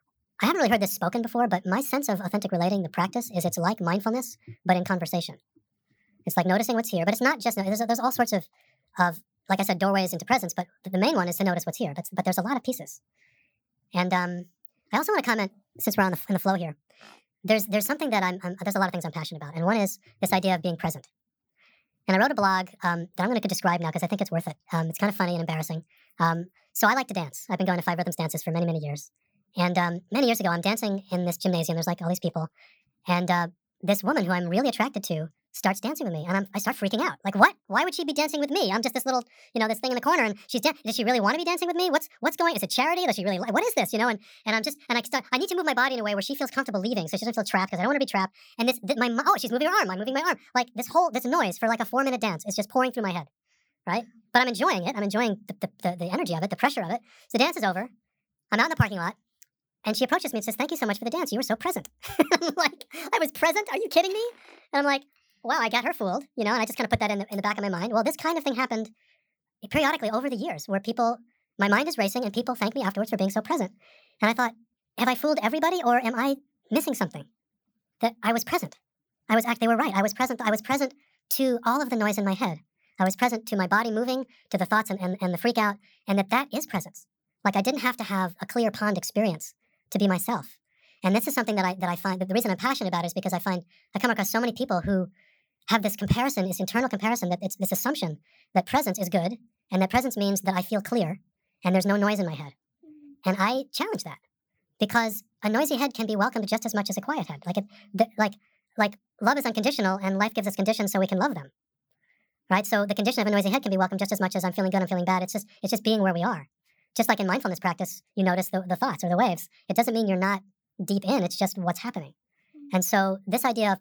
I haven't really heard this spoken before, but my sense of authentic relating—the practice—is it's like mindfulness, but in conversation. It's like noticing what's here, but it's not just. There's a, there's all sorts of, of, like I said, doorways into presence, but the main one is to notice what's here. But, but there's a lot of pieces. And um, I also want to comment since we're on the in the flow here. There's there's something that I'm, I'm there's a lot of things I'm passionate about, and one is. This idea of being present, and I wrote a blog um, that I'm going to describe now because I think it's worth it. Um, it's kind of funny and embarrassing. Um, so I like to dance. I've been going to Five Rhythms dances for many, many years. And um, many years ago, I'm dancing in this gymnasium. There's like all these people, and uh, this woman who I'm really attracted to starts dancing with me, and I'm I start freaking out. Like what? Why would she be dancing with me? I'm just this little, you know, this thing in the corner. And she's da- Does she really want to be dancing with me? What's what's going on? Is it charity? Does she really like what is this? You know, and and I'm just and I start I need to move my body in a way where she feels comfortable leaving. So she doesn't feel trapped because I don't want her to be trapped. And this, this my oh, she's moving her arm. I'm moving my arm. Like this whole this noise for like a four-minute dance is just pouring through my head. Right? But I'm enjoying it. I'm enjoying the the the, the energy of it, the pressure of it. So the dance is over. I'm out in the parking lot, and she approaches me and says, "Thank you so much for the dance. You were so present." and I'm like, "I was present? Are you kidding me?" And I'm like, "Wow, I got her fooled." You know, and I just kind of put that in the in the back of my mind. Well, this kind of thing happened periodically over the years, where people, my mind is racing, and people thank me afterwards for being so present. And I thought, "Have I fooled everybody, or am I?" missing something that i was present i was act they were right i was present i was present to all of the noise in my head i was present to my body moving to the thoughts and and, and the freak out and that that is presence like i didn't have to have a clear pond experience to be myself and this is something that i that i find that the reason i'm passionate about it is because i find i come across so many people who have this comparison, this internal comparison, that it's this assumption that presence is good and that presence means that I feel clear and there's no noise in my head. Mm-hmm. And I challenge that, because a noisy head can be welcomed just as much as a quiet head. Like a, the, like, like love is unconditional, and life gives us conditions so we can love them. Right, So the condition of a noisy head can be welcomed just as much as "I'm feeling good, I'm feeling bad. It's just it's just being where we are. just like in mindfulness practice, you notice the the thoughts or the waves. It doesn't mean you're not deep in, it's just what's happening. Mm-hmm. And so this idea of